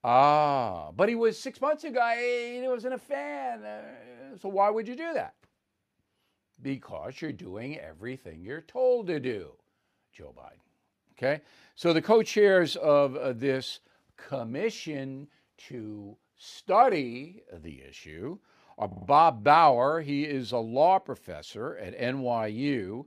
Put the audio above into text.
Ah, but he was six months ago. He wasn't a fan. So why would you do that? Because you're doing everything you're told to do, Joe Biden. Okay. So the co-chairs of this commission to study the issue are Bob Bauer. He is a law professor at NYU